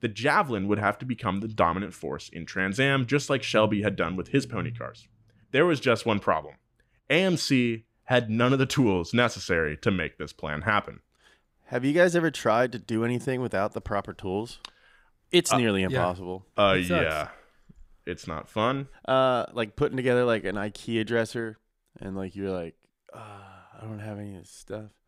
the Javelin would have to become the dominant force in Trans-Am just like Shelby had done with his pony cars. There was just one problem. AMC had none of the tools necessary to make this plan happen. Have you guys ever tried to do anything without the proper tools? It's uh, nearly yeah. impossible. Uh it sucks. yeah. It's not fun. uh, Like putting together like an IKEA dresser and like you're like, oh, I don't have any of this stuff.